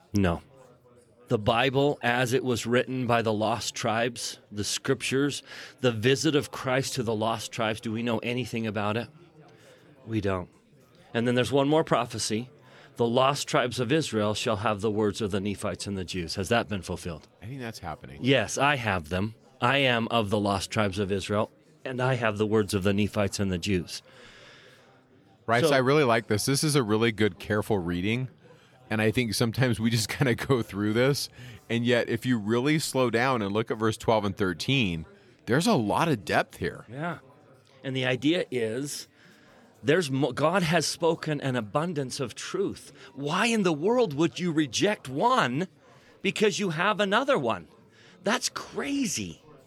no no the bible as it was written by the lost tribes the scriptures the visit of christ to the lost tribes do we know anything about it we don't and then there's one more prophecy the lost tribes of Israel shall have the words of the Nephites and the Jews. Has that been fulfilled? I think that's happening. Yes, I have them. I am of the lost tribes of Israel and I have the words of the Nephites and the Jews. Right. So, so I really like this. This is a really good, careful reading. And I think sometimes we just kind of go through this. And yet, if you really slow down and look at verse 12 and 13, there's a lot of depth here. Yeah. And the idea is. There's God has spoken an abundance of truth. Why in the world would you reject one because you have another one? That's crazy.